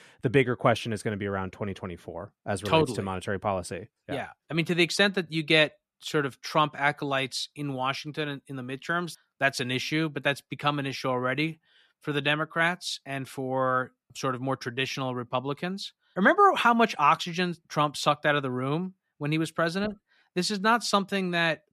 The bigger question is going to be around 2024 as totally. relates to monetary policy. Yeah. yeah, I mean, to the extent that you get sort of Trump acolytes in Washington in the midterms, that's an issue, but that's become an issue already for the Democrats and for sort of more traditional Republicans. Remember how much oxygen Trump sucked out of the room when he was president. This is not something that